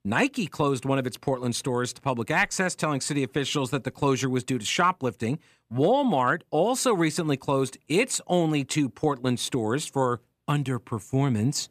Nike closed one of its Portland stores to public access, telling city officials that the closure was due to shoplifting. Walmart also recently closed its only two Portland stores for underperformance.